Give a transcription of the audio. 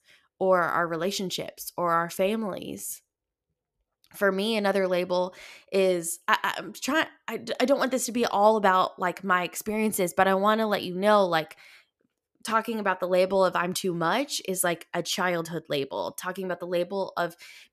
or our relationships or our families for me another label is I, i'm trying i don't want this to be all about like my experiences but i want to let you know like talking about the label of i'm too much is like a childhood label talking about the label of